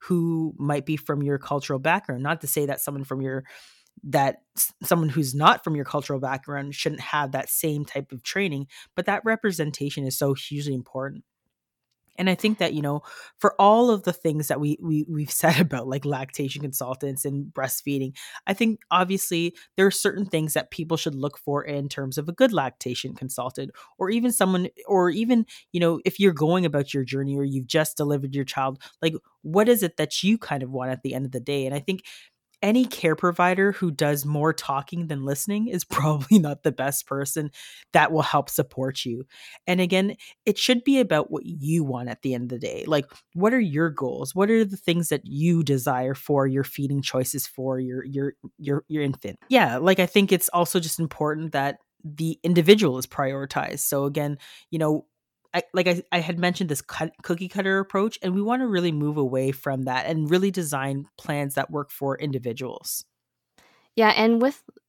who might be from your cultural background not to say that someone from your that someone who's not from your cultural background shouldn't have that same type of training, but that representation is so hugely important. And I think that you know, for all of the things that we, we we've said about like lactation consultants and breastfeeding, I think obviously there are certain things that people should look for in terms of a good lactation consultant, or even someone, or even you know, if you're going about your journey or you've just delivered your child, like what is it that you kind of want at the end of the day? And I think any care provider who does more talking than listening is probably not the best person that will help support you and again it should be about what you want at the end of the day like what are your goals what are the things that you desire for your feeding choices for your your your your infant yeah like i think it's also just important that the individual is prioritized so again you know I, like I I had mentioned, this cut, cookie cutter approach, and we want to really move away from that and really design plans that work for individuals. Yeah, and with